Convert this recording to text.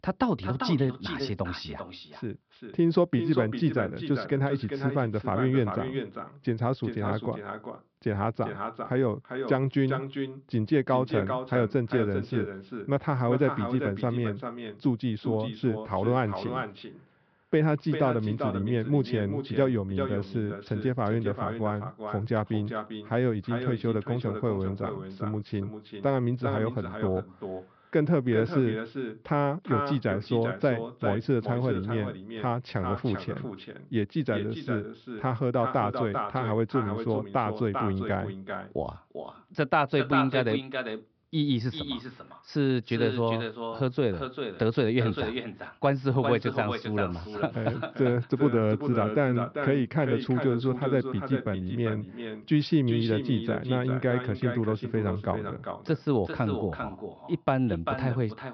他到底都记得哪些东西呀、啊？是听说笔记本记载的就是跟他一起吃饭的法院院长、检察署检察官、检察长，还有将军、警戒高层，还有政界人士。那他还会在笔记本上面注记，说是讨论案情，被他记到的名字里面，目前比较有名的是惩戒法院的法官洪嘉宾，还有已经退休的工程会委员长石木清，当然名字还有很多。更特别的是，他有记载说，在某一次的参会里面，他抢着付钱，也记载的是他喝到大醉，他还会注明说大醉不应该。哇，这大醉不应该的意义是什么？是觉得说喝醉了得罪了院长，官司会不会就这样输了吗？这这不得而知的，但可以看得出，就是说他在笔记本里面居戏迷疑的记载，那应该可信度都是非常高的。这是我看过哈，一般人不太会